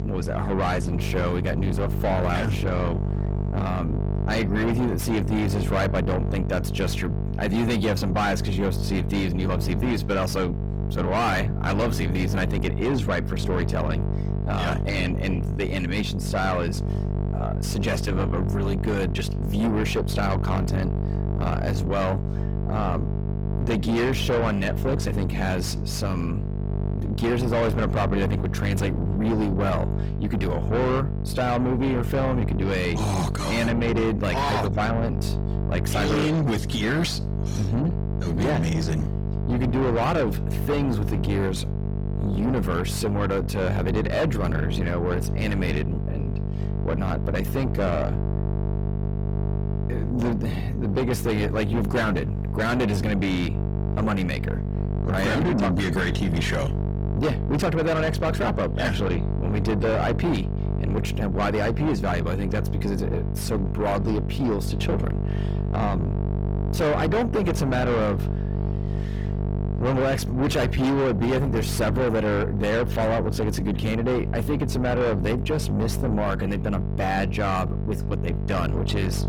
what was that, horizon show. We got news of a Fallout yeah. show. Um, I agree with you that see of Thieves is ripe. I don't think that's just your I do think you have some bias because you host see of Thieves and you love see of Thieves, but also so do I. I love some of these, and I think it is ripe for storytelling. Uh, yeah. And and the animation style is uh, suggestive of a really good, just viewership style content uh, as well. Um, the Gears show on Netflix, I think, has some. Gears has always been a property that I think would translate really well. You could do a horror style movie or film. You could do a oh, animated like oh. hyper violent like cyber Alien with gears. Mm-hmm. That would be yeah. amazing. You could do a lot of things with the Gears universe, similar to, to how they did Edge Runners, you know, where it's animated and, and whatnot. But I think uh, the the biggest thing, is, like you have Grounded, Grounded is going to be a moneymaker, right? Grounded talk- would be a great TV show. Yeah, we talked about that on Xbox Wrap Up yeah. actually when we did the IP and which why the IP is valuable. I think that's because it it's so broadly appeals to children. Um, so I don't think it's a matter of when will X, which IP will it be? I think there's several that are there. Fallout looks like it's a good candidate. I think it's a matter of they've just missed the mark and they've done a bad job with what they've done, which is